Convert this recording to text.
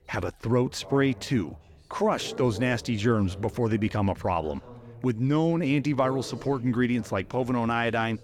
have a throat spray too. Crush those nasty germs before they become a problem. With known antiviral support ingredients like povidone-iodine,